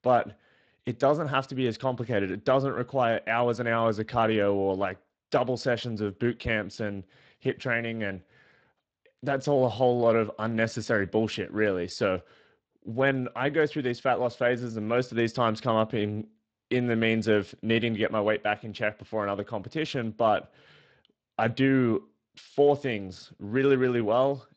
but it doesn't have to be as complicated. It doesn't require hours and hours of cardio or like double sessions of boot camps and HIIT training and that's all a whole lot of unnecessary bullshit really. So when I go through these fat loss phases and most of these times come up in in the means of needing to get my weight back in check before another competition, but I do four things really, really well